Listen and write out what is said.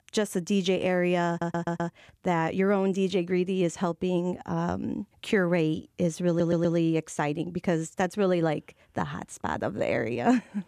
just a dj area that your own dj greedy is helping um, curate is really exciting because that's really like the hot spot of the area